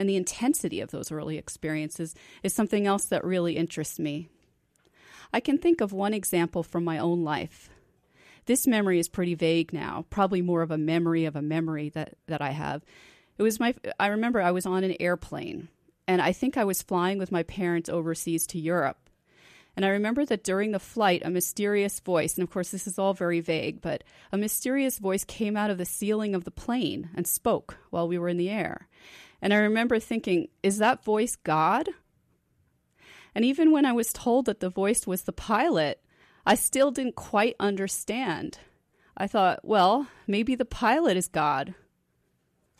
the intensity of those early experiences is something else that really interests me i can think of one example from my own life this memory is pretty vague now probably more of a memory of a memory that, that i have it was my i remember i was on an airplane and I think I was flying with my parents overseas to Europe. And I remember that during the flight, a mysterious voice, and of course, this is all very vague, but a mysterious voice came out of the ceiling of the plane and spoke while we were in the air. And I remember thinking, is that voice God? And even when I was told that the voice was the pilot, I still didn't quite understand. I thought, well, maybe the pilot is God.